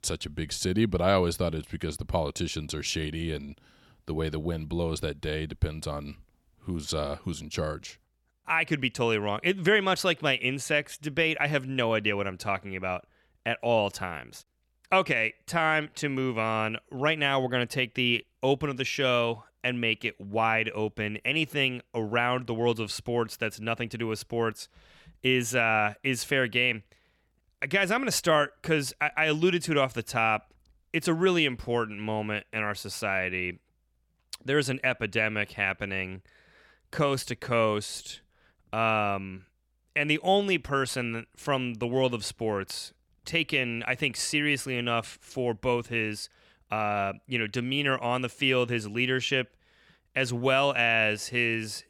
such a big city, but I always thought it's because the politicians are shady and the way the wind blows that day depends on who's uh, who's in charge. I could be totally wrong. It, very much like my insects debate, I have no idea what I'm talking about at all times. Okay, time to move on. Right now, we're going to take the open of the show and make it wide open. Anything around the world of sports that's nothing to do with sports is uh, is fair game guys i'm going to start because i alluded to it off the top it's a really important moment in our society there's an epidemic happening coast to coast um, and the only person from the world of sports taken i think seriously enough for both his uh, you know demeanor on the field his leadership as well as his